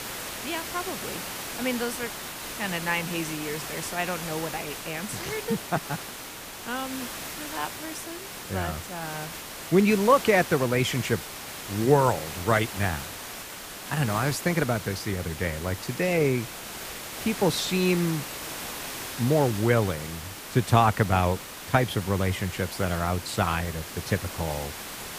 yeah probably I mean those are Kind of nine hazy years there, so I don't know what I answered um, for that person. Yeah. But uh, when you look at the relationship world right now, I don't know. I was thinking about this the other day. Like today, people seem more willing to talk about types of relationships that are outside of the typical